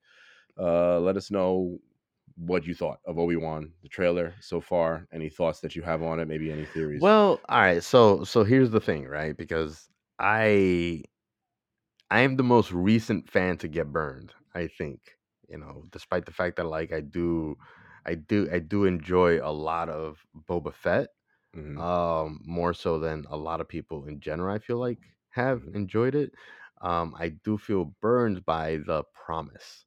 Uh, let us know what you thought of obi-wan the trailer so far any thoughts that you have on it maybe any theories well all right so so here's the thing right because i i am the most recent fan to get burned i think you know despite the fact that like i do i do i do enjoy a lot of boba fett mm-hmm. um more so than a lot of people in general i feel like have mm-hmm. enjoyed it um i do feel burned by the promise